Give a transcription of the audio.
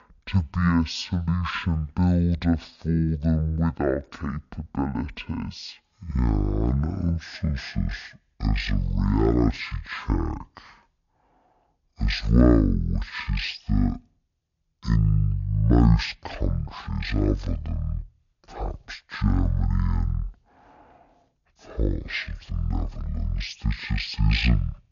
to be a solution builder for them with our capabilities. Yeah, and also as a reality check as well, which is that in most countries, other than perhaps Germany and parts of the Netherlands, there just isn't